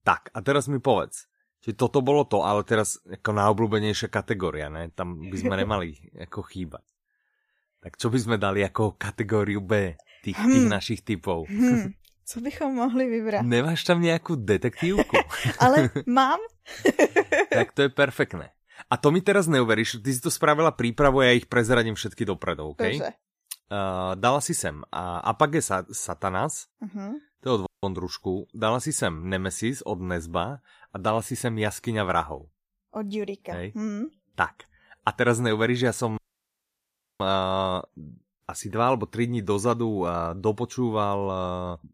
Tak a teraz mi povedz, či toto bolo to, ale teraz ako naobľúbenejšia kategória, ne? tam by sme nemali chýbať. Tak čo by sme dali ako kategóriu B tých, hmm. tých našich typov? Hmm. Co bychom mohli vybrať? Nemáš tam nejakú detektívku? ale mám. tak to je perfektné. A to mi teraz neuveríš, ty si to spravila prípravo, ja ich prezradím všetky dopredu, okay? Uh, dala si sem Apages sa, Satanas, uh-huh. to je od Vondrušku, dala si sem Nemesis od Nesba a dala si sem Jaskyňa vrahov. Od Jurika. Uh-huh. Tak. A teraz neuveríš, že ja som uh, asi dva alebo tri dní dozadu uh, dopočúval